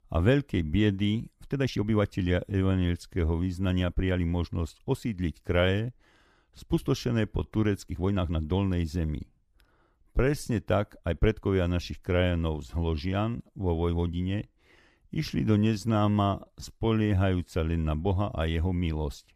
a veľkej biedy vtedajší obyvatelia evanielského vyznania prijali možnosť osídliť kraje spustošené po tureckých vojnách na dolnej zemi. Presne tak aj predkovia našich krajanov z Hložian vo Vojvodine išli do neznáma spoliehajúca len na Boha a jeho milosť.